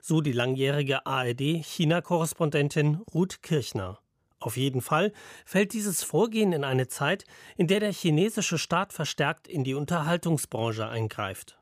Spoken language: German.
so die langjährige ARD China Korrespondentin Ruth Kirchner. Auf jeden Fall fällt dieses Vorgehen in eine Zeit, in der der chinesische Staat verstärkt in die Unterhaltungsbranche eingreift.